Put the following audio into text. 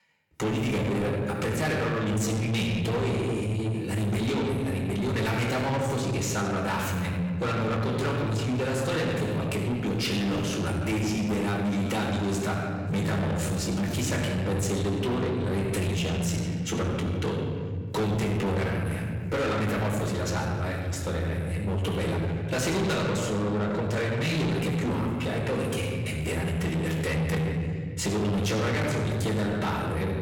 Politica per apprezzare proprio l'inseguimento e la ribellione, la ribellione, la metamorfosi che salva Daphne. Ora non racconterò come si chiude la storia perché qualche dubbio ce l'ho sulla desiderabilità di questa metamorfosi, ma chissà che ne pensa il lettore, la lettrice, anzi, soprattutto contemporanea. però la metamorfosi la salva e eh, la storia è molto bella. La seconda la posso raccontare meglio perché è più ampia e poi perché è veramente divertente. Secondo me c'è un ragazzo che chiede al padre